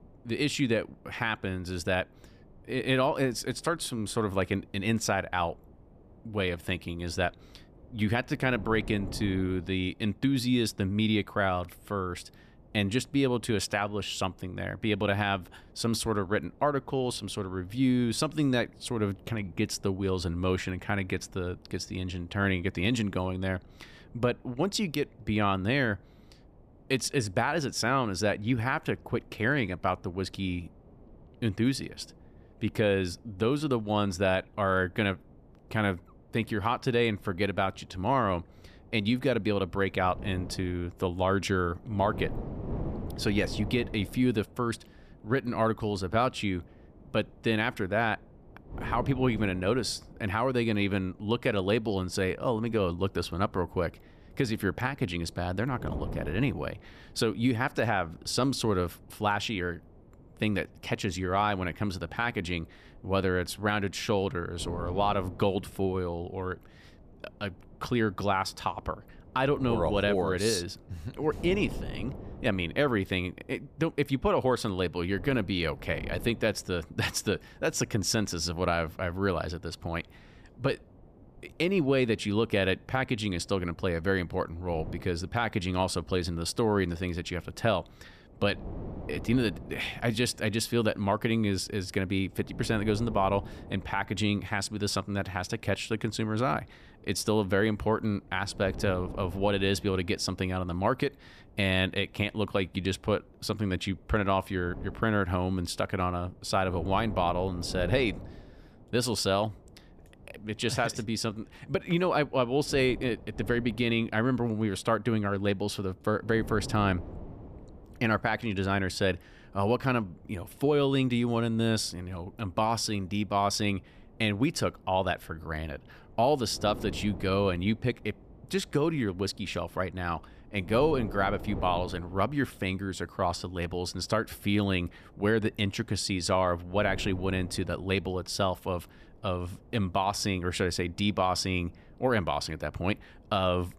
the issue that happens is that it, it all it's, it starts from sort of like an, an inside out way of thinking is that you had to kind of break into the enthusiast, the media crowd first, and just be able to establish something there. Be able to have some sort of written article, some sort of review, something that sort of kind of gets the wheels in motion and kind of gets the gets the engine turning, get the engine going there. But once you get beyond there, it's as bad as it sounds Is that you have to quit caring about the whiskey enthusiast because those are the ones that are gonna kind of Think you're hot today and forget about you tomorrow. And you've got to be able to break out into the larger market. So, yes, you get a few of the first written articles about you. But then after that, how are people even going to notice? And how are they going to even look at a label and say, oh, let me go look this one up real quick? Because if your packaging is bad, they're not going to look at it anyway. So, you have to have some sort of flashy or thing that catches your eye when it comes to the packaging whether it's rounded shoulders or a lot of gold foil or a clear glass topper I don't know whatever horse. it is or anything I mean everything it, if you put a horse on the label you're going to be okay I think that's the that's the that's the consensus of what I've I've realized at this point but any way that you look at it packaging is still going to play a very important role because the packaging also plays into the story and the things that you have to tell but at the end of the day, i just, I just feel that marketing is is going to be 50% that goes in the bottle and packaging has to be the, something that has to catch the consumer's eye. it's still a very important aspect of, of what it is to be able to get something out on the market. and it can't look like you just put something that you printed off your your printer at home and stuck it on a side of a wine bottle and said, hey, this will sell. it just has to be something. but, you know, I, I will say at the very beginning, i remember when we were start doing our labels for the fir- very first time and our packaging designer said oh, what kind of you know foiling do you want in this you know embossing debossing and we took all that for granted all the stuff that you go and you pick it just go to your whiskey shelf right now and go and grab a few bottles and rub your fingers across the labels and start feeling where the intricacies are of what actually went into that label itself of, of embossing or should I say debossing or embossing at that point of